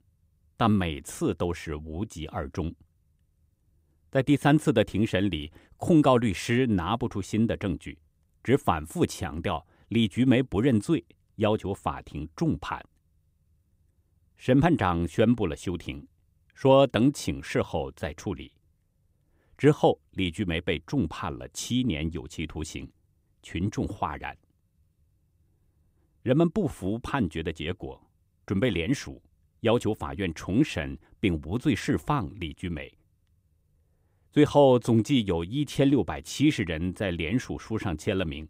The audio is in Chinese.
，但每次都是无疾而终。在第三次的庭审里，控告律师拿不出新的证据。只反复强调李菊梅不认罪，要求法庭重判。审判长宣布了休庭，说等请示后再处理。之后，李菊梅被重判了七年有期徒刑，群众哗然。人们不服判决的结果，准备联署，要求法院重审并无罪释放李菊梅。最后，总计有一千六百七十人在联署书上签了名